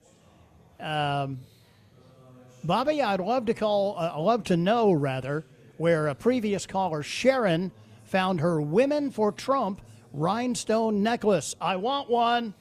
Um. Bobby, I'd love to call, I'd uh, love to know rather where a previous caller Sharon found her women for Trump rhinestone necklace. I want one.